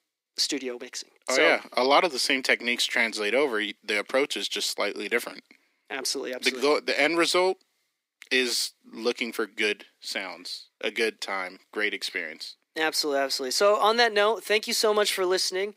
Studio mixing. Oh so, yeah, a lot of the same techniques translate over. The approach is just slightly different. Absolutely, absolutely. The, go, the end result is looking for good sounds, a good time, great experience. Absolutely, absolutely. So on that note, thank you so much for listening.